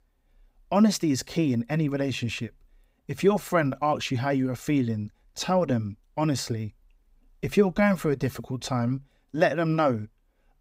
Honesty is key in any relationship. If your friend asks you how you are feeling, tell them honestly. If you're going through a difficult time, let them know.